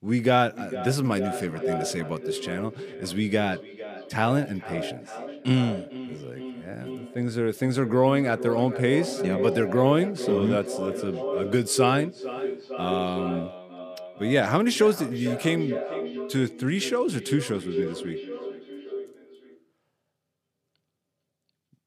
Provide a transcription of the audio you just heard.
We got uh, this is my new favorite thing to say about this channel is we got talent and patience. Mm. It's like yeah, things are things are growing at their own pace, yep. but they're growing, so mm-hmm. that's that's a, a good sign. Um but yeah, how many shows did you came to three shows or two shows with me this week?